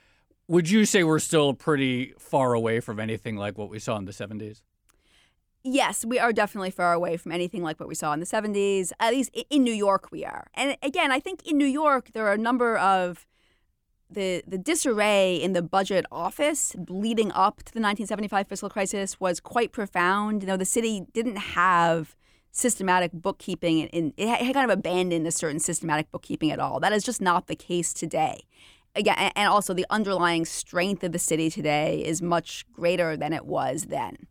would you say we're still pretty far away from anything like what we saw in the 70s yes we are definitely far away from anything like what we saw in the 70s at least in new york we are and again i think in new york there are a number of the the disarray in the budget office leading up to the 1975 fiscal crisis was quite profound you know the city didn't have systematic bookkeeping and it had kind of abandoned a certain systematic bookkeeping at all that is just not the case today Again, yeah, and also the underlying strength of the city today is much greater than it was then.